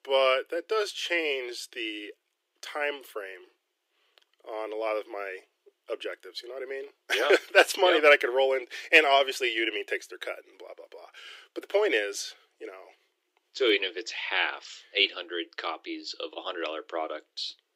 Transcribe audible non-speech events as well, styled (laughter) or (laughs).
but that does change the time frame on a lot of my. Objectives, you know what I mean? Yeah, (laughs) that's money yeah. that I could roll in, and obviously, Udemy takes their cut and blah blah blah. But the point is, you know. So even if it's half eight hundred copies of a hundred dollar products,